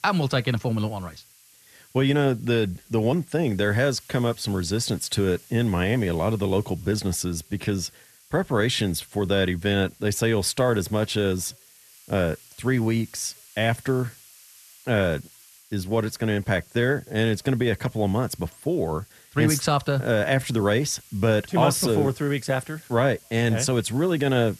and we'll take in a Formula One race. Well, you know the the one thing there has come up some resistance to it in Miami. A lot of the local businesses, because preparations for that event, they say, will start as much as uh, three weeks after uh, is what it's going to impact there, and it's going to be a couple of months before three weeks st- after uh, after the race. But two also, months before, three weeks after, right? And okay. so it's really going to.